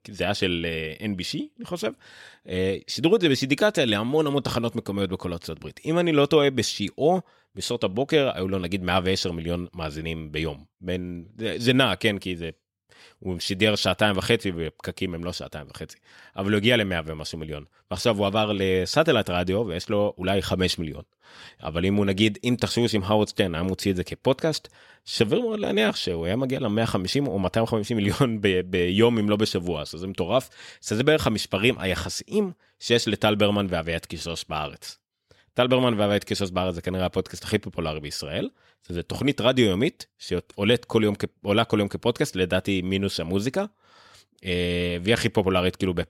זה היה של uh, nbc אני חושב, uh, שידרו את זה בסידיקציה להמון המון תחנות מקומיות בכל ארצות הברית. אם אני לא טועה בשיעו בשעות הבוקר היו לו נגיד 110 מיליון מאזינים ביום. בין... זה, זה נע כן כי זה. הוא שידר שעתיים וחצי ופקקים הם לא שעתיים וחצי אבל הוא הגיע למאה ומשהו מיליון ועכשיו הוא עבר לסטליט רדיו ויש לו אולי חמש מיליון. אבל אם הוא נגיד אם תחשבו היה מוציא את זה כפודקאסט, שביר מאוד להניח שהוא היה מגיע למאה חמישים או מאתיים חמישים מיליון ב- ביום אם לא בשבוע שזה מטורף שזה בערך המספרים היחסיים שיש לטל ברמן ואבית קישוש בארץ. טל ברמן והווה את קישוש בארץ זה כנראה הפודקאסט הכי פופולרי בישראל. זה תוכנית רדיו יומית שעולה כל יום, עולה כל יום כפודקאסט לדעתי מינוס המוזיקה. והיא הכי פופולרית כאילו